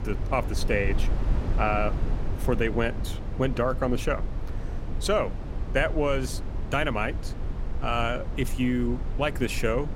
the off the stage uh, before they went went dark on the show so that was dynamite uh, if you like this show